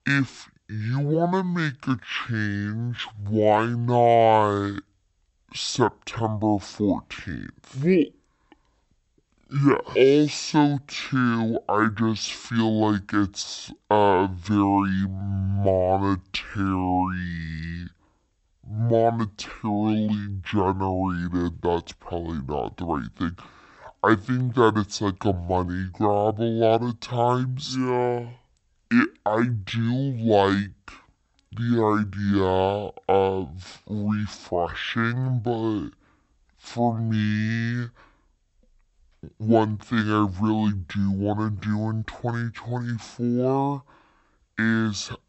if you want to make a change, why not September fourteenth? Well, yeah. Also, too, I just feel like it's a very monetary, monetarily generated. That's probably not the right thing. I think that it's like a money grab a lot of times. Yeah, it, I do like the idea of refreshing, but for me, one thing I really do want to do in twenty twenty four is